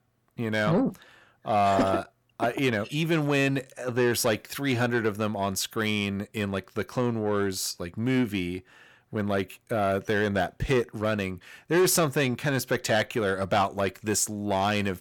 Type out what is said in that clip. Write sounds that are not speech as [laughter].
you know. No. [laughs] uh, I, you know, even when there's like 300 of them on screen in like the Clone Wars like movie when like uh, they're in that pit running, there's something kind of spectacular about like this line of